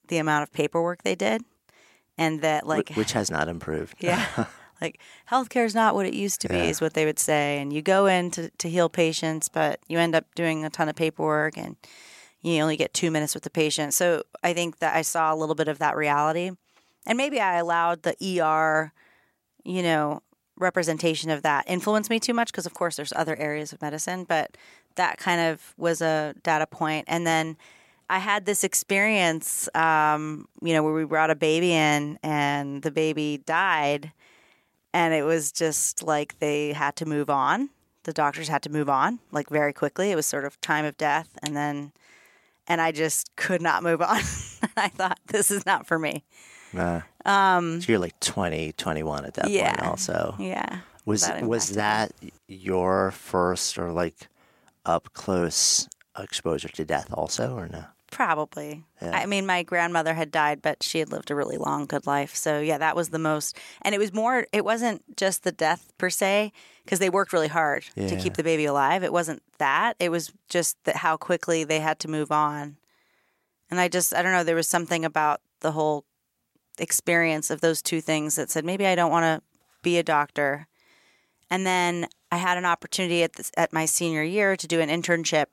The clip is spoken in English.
the amount of paperwork they did, and that, like, which has not improved. yeah. Like, healthcare is not what it used to be, yeah. is what they would say. And you go in to, to heal patients, but you end up doing a ton of paperwork, and you only get two minutes with the patient. So, I think that I saw a little bit of that reality. And maybe I allowed the ER, you know, representation of that influence me too much because, of course, there's other areas of medicine, but that kind of was a data point. And then I had this experience, um, you know, where we brought a baby in and the baby died. And it was just like they had to move on. The doctors had to move on, like very quickly. It was sort of time of death. And then, and I just could not move on. I thought, this is not for me. Nah. Um so you're like 20, 21 at that yeah, point also. Yeah. Was that was that it. your first or like up close exposure to death also or no? Probably. Yeah. I mean my grandmother had died, but she had lived a really long good life. So yeah, that was the most and it was more it wasn't just the death per se, because they worked really hard yeah. to keep the baby alive. It wasn't that. It was just that how quickly they had to move on. And I just I don't know, there was something about the whole Experience of those two things that said maybe I don't want to be a doctor. And then I had an opportunity at, the, at my senior year to do an internship